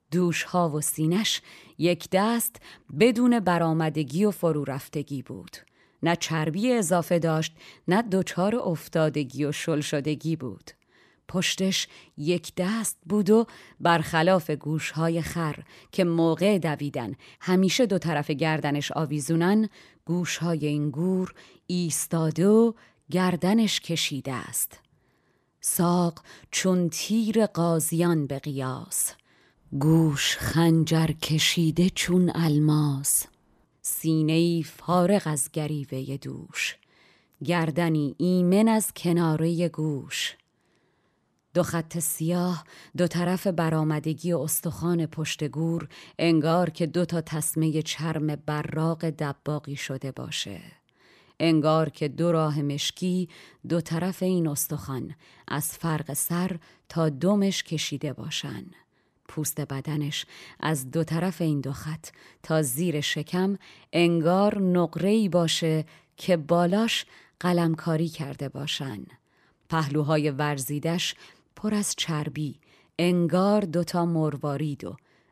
دوش ها و سینش یک دست بدون برامدگی و فرو رفتگی بود. نه چربی اضافه داشت، نه دوچار افتادگی و شل شدگی بود. پشتش یک دست بود و برخلاف گوش های خر که موقع دویدن همیشه دو طرف گردنش آویزونن، گوش های این ایستاده و گردنش کشیده است. ساق چون تیر قازیان به قیاس، گوش خنجر کشیده چون الماس سینه فارغ از گریوه دوش گردنی ایمن از کناره گوش دو خط سیاه دو طرف برآمدگی استخوان پشت گور انگار که دو تا تسمه چرم براق دباقی شده باشه انگار که دو راه مشکی دو طرف این استخوان از فرق سر تا دمش کشیده باشند. پوست بدنش از دو طرف این دو خط تا زیر شکم انگار نقره‌ای باشه که بالاش قلمکاری کرده باشن پهلوهای ورزیدش پر از چربی انگار دوتا مروارید و